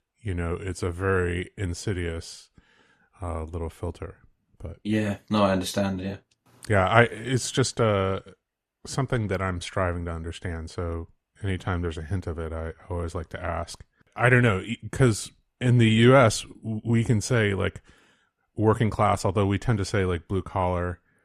you know it's a very insidious uh, little filter but yeah no i understand yeah yeah i it's just uh something that i'm striving to understand so anytime there's a hint of it i, I always like to ask i don't know because in the us we can say like working class although we tend to say like blue collar